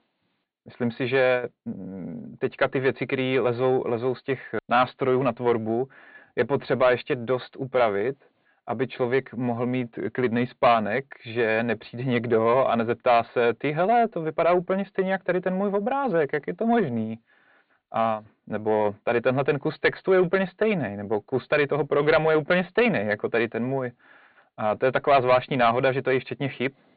Myslím si, že teďka ty věci, které lezou, lezou z těch nástrojů na tvorbu, je potřeba ještě dost upravit, aby člověk mohl mít klidný spánek, že nepřijde někdo a nezeptá se: Ty, hele, to vypadá úplně stejně, jak tady ten můj obrázek, jak je to možný? A, nebo tady tenhle ten kus textu je úplně stejný, nebo kus tady toho programu je úplně stejný, jako tady ten můj. A to je taková zvláštní náhoda, že to je včetně chyb.